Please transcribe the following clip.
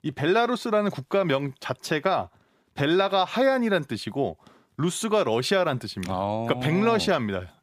이 벨라루스라는 국가명 자체가 벨라가 하얀이라는 뜻이고 루스가 러시아라는 뜻입니다 어... 그러니까 백러시아입니다.